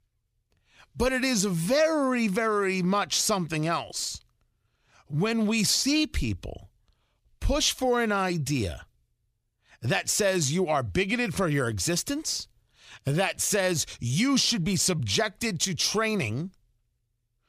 But it is very, very much something else. When we see people push for an idea that says you are bigoted for your existence, that says you should be subjected to training,